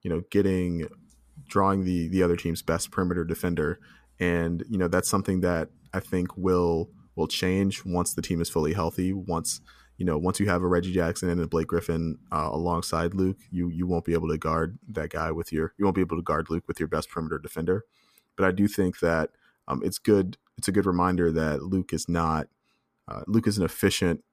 you know getting drawing the the other team's best perimeter defender and you know that's something that i think will will change once the team is fully healthy once you know, once you have a Reggie Jackson and a Blake Griffin uh, alongside Luke, you, you won't be able to guard that guy with your you won't be able to guard Luke with your best perimeter defender. But I do think that um, it's good. It's a good reminder that Luke is not uh, Luke is an efficient